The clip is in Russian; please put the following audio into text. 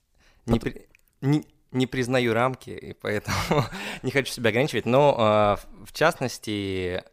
не признаю рамки, и поэтому не хочу себя ограничивать, но в частности...